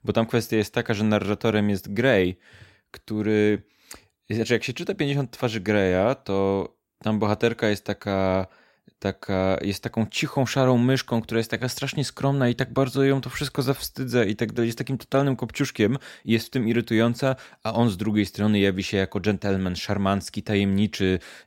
Bo tam kwestia jest taka, że narratorem jest Grey, który. Znaczy, jak się czyta 50 twarzy Greya, to tam bohaterka jest taka. Taka, jest taką cichą, szarą myszką, która jest taka strasznie skromna, i tak bardzo ją to wszystko zawstydza, i tak dalej. Jest takim totalnym kopciuszkiem, i jest w tym irytująca, a on z drugiej strony jawi się jako gentleman szarmancki, tajemniczy,